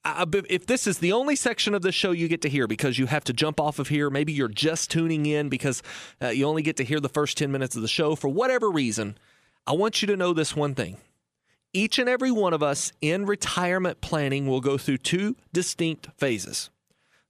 if this is the only section of the show you get to hear, because you have to jump off of here, maybe you're just tuning in because you only get to hear the first 10 minutes of the show for whatever reason. I want you to know this one thing: each and every one of us in retirement planning will go through two distinct phases.